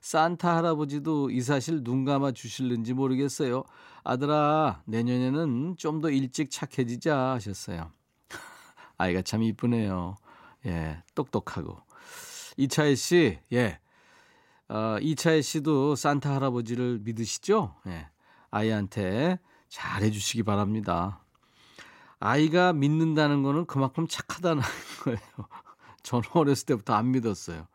산타 할아버지도 이 사실 눈감아 주실는지 모르겠어요. 아들아, 내년에는 좀더 일찍 착해지자 하셨어요. 아이가 참 이쁘네요. 예. 똑똑하고. 이차혜 씨. 예. 이차혜 어, 씨도 산타 할아버지를 믿으시죠? 예. 아이한테 잘해 주시기 바랍니다. 아이가 믿는다는 거는 그만큼 착하다는 거예요. 전 어렸을 때부터 안 믿었어요.